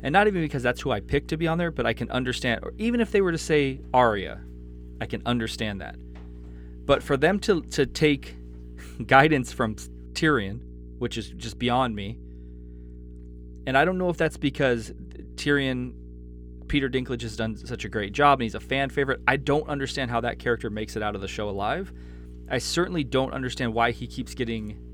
and not even because that's who I picked to be on there, but I can understand. Or even if they were to say Arya i can understand that but for them to, to take guidance from tyrion which is just beyond me and i don't know if that's because tyrion peter dinklage has done such a great job and he's a fan favorite i don't understand how that character makes it out of the show alive i certainly don't understand why he keeps getting